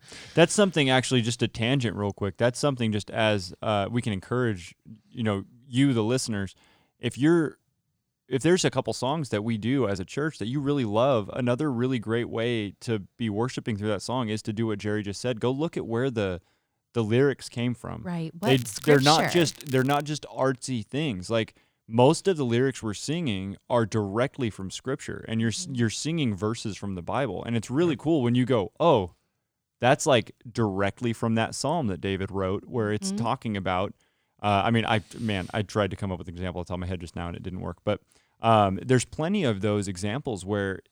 That's something actually just a tangent real quick. That's something just as uh, we can encourage, you know, you, the listeners, if you're, if there's a couple songs that we do as a church that you really love, another really great way to be worshiping through that song is to do what Jerry just said. Go look at where the, the lyrics came from, right. What they're not just, they're not just artsy things. Like most of the lyrics we're singing are directly from scripture and you're, mm-hmm. you're singing verses from the Bible. And it's really cool when you go, oh, that's like directly from that Psalm that David wrote where it's mm-hmm. talking about, uh, I mean, I, man, I tried to come up with an example. It's on my head just now and it didn't work, but. Um, there's plenty of those examples where